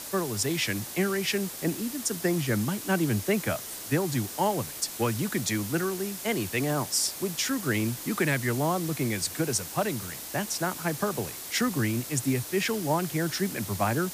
fertilization, aeration, and even some things you might not even think of. They'll do all of it, while you can do literally anything else. With True Green, you can have your lawn looking as good as a putting green. That's not hyperbole. True Green is the official lawn care treatment provider